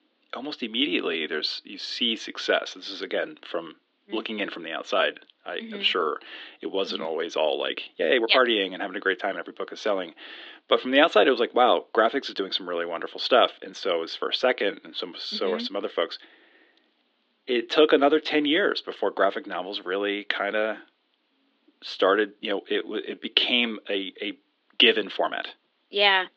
almost immediately there's you see success this is again from mm-hmm. looking in from the outside i'm mm-hmm. sure it wasn't mm-hmm. always all like yay we're yeah. partying and having a great time and every book is selling but from the outside it was like wow graphics is doing some really wonderful stuff and so is for a second and some so, so mm-hmm. are some other folks it took another 10 years before graphic novels really kind of started you know it, it became a, a given format yeah